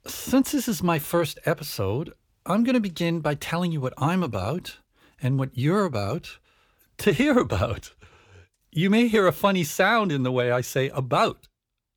since this is my first episode I'm going to begin by telling you what I'm about and what you're about to hear about. You may hear a funny sound in the way I say about.